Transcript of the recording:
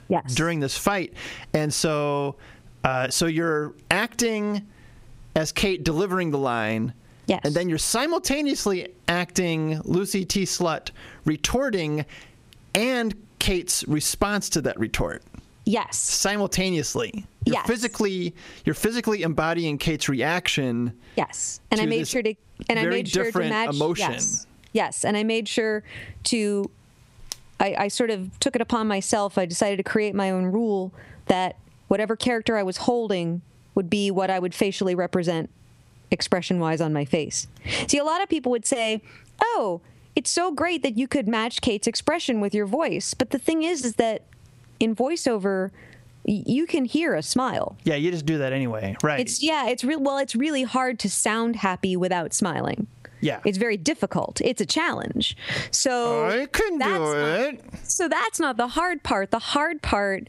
yes. during this fight, and so, uh, so, you're acting as Kate delivering the line, yes, and then you're simultaneously acting Lucy T. Slut retorting, and Kate's response to that retort, yes, simultaneously, you're yes, physically, you're physically embodying Kate's reaction, yes, and I made this sure to, and I made sure to match very different emotion. Yes. Yes, and I made sure to—I I sort of took it upon myself. I decided to create my own rule that whatever character I was holding would be what I would facially represent, expression-wise on my face. See, a lot of people would say, "Oh, it's so great that you could match Kate's expression with your voice." But the thing is, is that in voiceover, y- you can hear a smile. Yeah, you just do that anyway, right? It's, yeah, it's real. Well, it's really hard to sound happy without smiling. Yeah. It's very difficult. It's a challenge. So I could do not, it. So that's not the hard part. The hard part